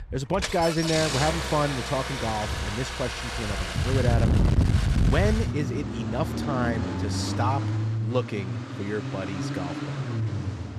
a bunch of guys in there. We're having fun. We're talking golf, and this question came up. I threw it at him. When is it enough time to stop looking for your buddy's golf ball?